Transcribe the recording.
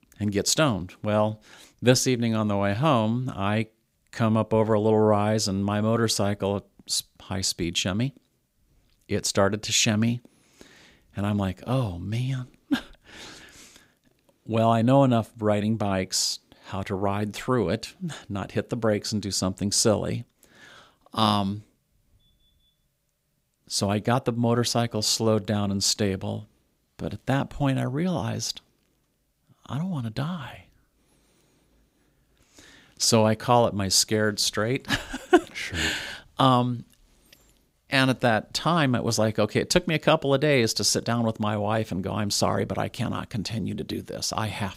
and get stoned. Well, this evening on the way home, I come up over a little rise and my motorcycle, high speed shemmy, it started to shemmy. And I'm like, oh man. well, I know enough riding bikes. How to ride through it, not hit the brakes and do something silly. Um, so I got the motorcycle slowed down and stable, but at that point I realized I don't want to die. So I call it my scared straight. sure. Um, and at that time it was like, okay. It took me a couple of days to sit down with my wife and go, I'm sorry, but I cannot continue to do this. I